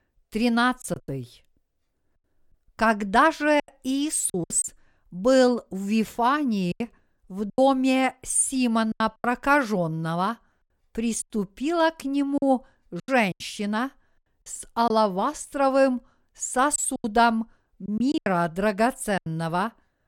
13. Когда же Иисус был в Вифании в доме Симона Прокаженного, приступила к нему женщина с алавастровым сосудом мира драгоценного